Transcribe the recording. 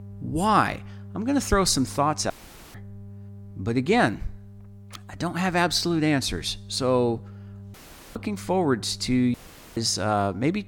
why i'm going to throw some thoughts but again i don't have absolute answers so looking forward to guys uh, maybe